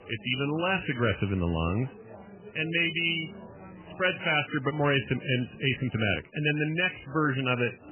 it's even less aggressive in the lungs and maybe spreads faster but more asymptomatic and then the next version of it